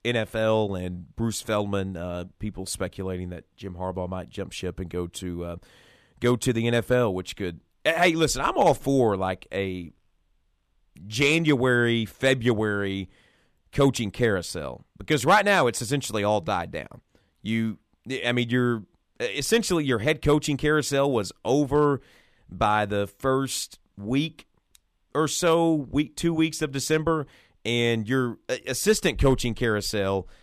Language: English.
NFL and Bruce Feldman. Uh, people speculating that Jim Harbaugh might jump ship and go to uh, go to the NFL, which could. Hey, listen, I'm all for like a January February coaching carousel because right now it's essentially all died down. You, I mean, you're, essentially your head coaching carousel was over by the first week. Or so week two weeks of December, and your assistant coaching carousel